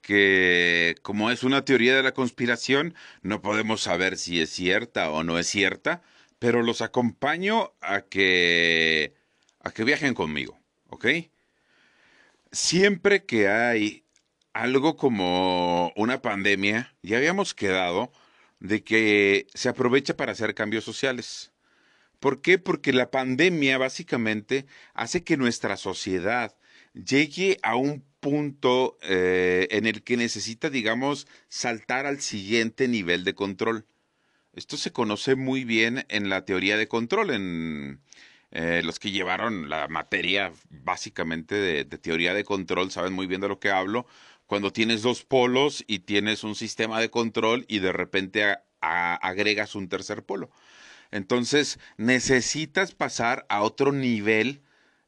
que como es una teoría de la conspiración no podemos saber si es cierta o no es cierta, pero los acompaño a que a que viajen conmigo ok siempre que hay algo como una pandemia ya habíamos quedado de que se aprovecha para hacer cambios sociales. ¿Por qué? Porque la pandemia básicamente hace que nuestra sociedad llegue a un punto eh, en el que necesita, digamos, saltar al siguiente nivel de control. Esto se conoce muy bien en la teoría de control, en eh, los que llevaron la materia básicamente de, de teoría de control saben muy bien de lo que hablo cuando tienes dos polos y tienes un sistema de control y de repente a, a, agregas un tercer polo. Entonces necesitas pasar a otro nivel,